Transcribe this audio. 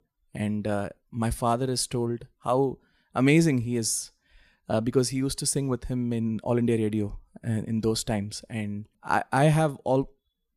and uh, my father is told how amazing he is uh, because he used to sing with him in all india radio in those times and i i have all